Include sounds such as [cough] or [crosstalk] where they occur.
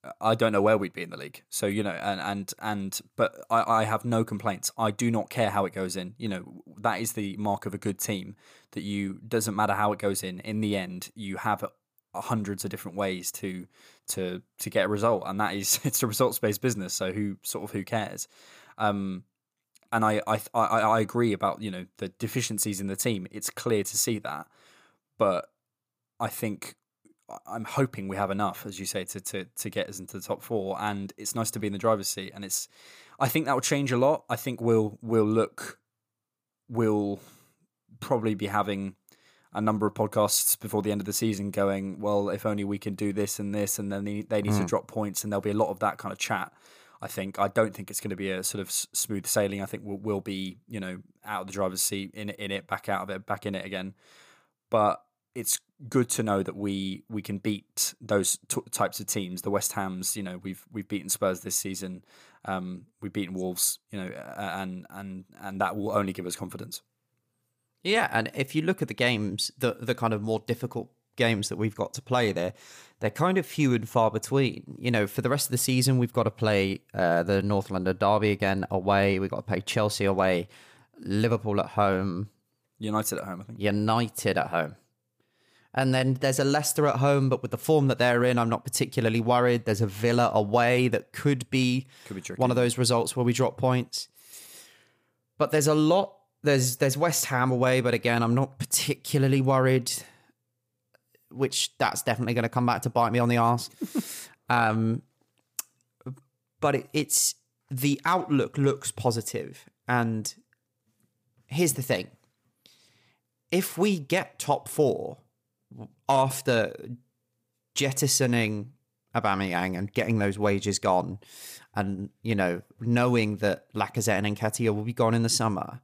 I don't know where we'd be in the league. So, you know, and, and, and, but I, I have no complaints. I do not care how it goes in. You know, that is the mark of a good team that you, doesn't matter how it goes in, in the end, you have a, a hundreds of different ways to, to, to get a result. And that is, it's a results based business. So who sort of, who cares? Um And I, I, I, I agree about, you know, the deficiencies in the team. It's clear to see that. But I think, I'm hoping we have enough, as you say, to to to get us into the top four. And it's nice to be in the driver's seat. And it's, I think that will change a lot. I think we'll, we'll look, we'll probably be having a number of podcasts before the end of the season going, well, if only we can do this and this. And then they, they need mm. to drop points. And there'll be a lot of that kind of chat. I think, I don't think it's going to be a sort of smooth sailing. I think we'll, we'll be, you know, out of the driver's seat, in, in it, back out of it, back in it again. But, it's good to know that we, we can beat those t- types of teams. The West Ham's, you know, we've we've beaten Spurs this season. Um, we've beaten Wolves, you know, and and and that will only give us confidence. Yeah, and if you look at the games, the the kind of more difficult games that we've got to play, there, they're kind of few and far between. You know, for the rest of the season, we've got to play uh, the North London derby again away. We've got to play Chelsea away, Liverpool at home, United at home. I think United at home. And then there's a Leicester at home, but with the form that they're in, I'm not particularly worried. There's a Villa away that could be, could be one of those results where we drop points. But there's a lot. There's there's West Ham away, but again, I'm not particularly worried. Which that's definitely going to come back to bite me on the ass. [laughs] um, but it, it's the outlook looks positive, and here's the thing: if we get top four after jettisoning abamiang and getting those wages gone and you know knowing that lacazette and ketya will be gone in the summer